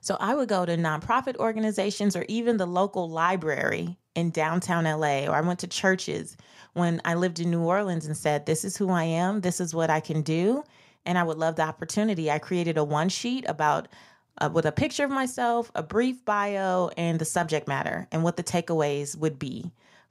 so i would go to nonprofit organizations or even the local library in downtown la or i went to churches when i lived in new orleans and said this is who i am this is what i can do and i would love the opportunity i created a one sheet about uh, with a picture of myself a brief bio and the subject matter and what the takeaways would be